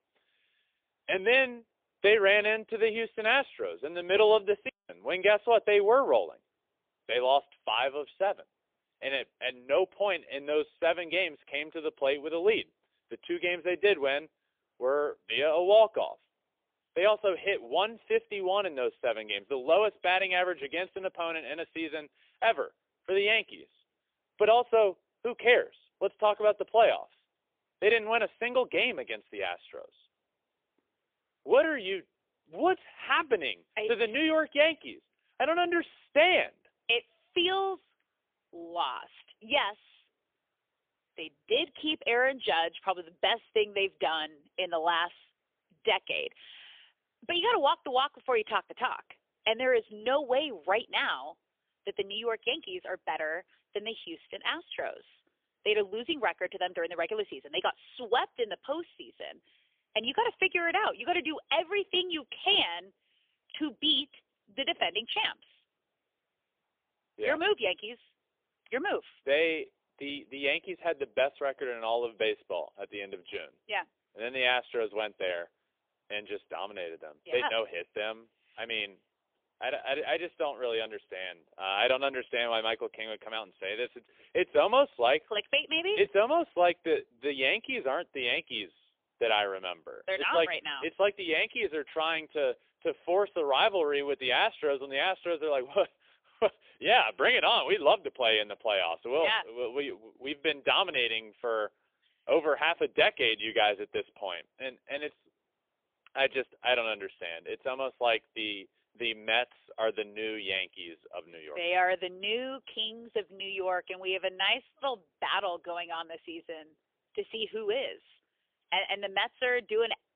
And then they ran into the Houston Astros in the middle of the season. when guess what? they were rolling. They lost five of seven and at, at no point in those seven games came to the plate with a lead the two games they did win were via a walk-off they also hit 151 in those seven games the lowest batting average against an opponent in a season ever for the yankees but also who cares let's talk about the playoffs they didn't win a single game against the astros what are you what's happening I, to the new york yankees i don't understand it feels lost yes they did keep Aaron Judge, probably the best thing they've done in the last decade. But you got to walk the walk before you talk the talk. And there is no way right now that the New York Yankees are better than the Houston Astros. They had a losing record to them during the regular season, they got swept in the postseason. And you got to figure it out. You got to do everything you can to beat the defending champs. Yeah. Your move, Yankees. Your move. They. The, the Yankees had the best record in all of baseball at the end of June. Yeah, and then the Astros went there and just dominated them. Yeah. They no hit them. I mean, I, I I just don't really understand. Uh, I don't understand why Michael King would come out and say this. It's it's almost like clickbait, maybe. It's almost like the the Yankees aren't the Yankees that I remember. They're it's not like, right now. It's like the Yankees are trying to to force a rivalry with the Astros, when the Astros are like what. Yeah, bring it on! We'd love to play in the playoffs. We'll yeah. we we we have been dominating for over half a decade, you guys, at this point. And and it's I just I don't understand. It's almost like the the Mets are the new Yankees of New York. They are the new Kings of New York, and we have a nice little battle going on this season to see who is. And, and the Mets are doing